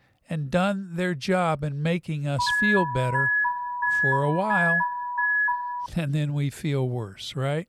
and done their job in making us feel better for a while, and then we feel worse,